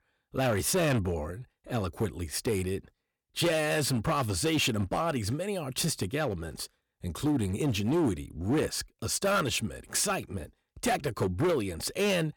Larry Sanborn eloquently stated, Jazz improvisation embodies many artistic elements, including ingenuity, risk, astonishment, excitement, technical brilliance, and